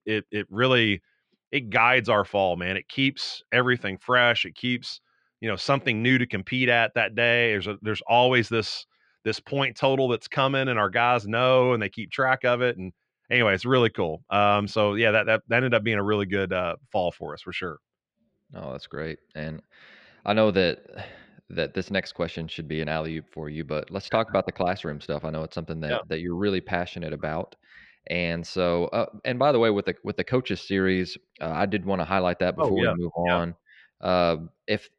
it it really it guides our fall man. It keeps everything fresh. It keeps you know something new to compete at that day. There's a, there's always this this point total that's coming, and our guys know and they keep track of it and anyway it's really cool um so yeah that, that, that ended up being a really good uh, fall for us for sure oh that's great and I know that that this next question should be an alley for you but let's talk about the classroom stuff I know it's something that, yeah. that you're really passionate about and so uh, and by the way with the with the coaches series uh, I did want to highlight that before oh, yeah. we move yeah. on uh, if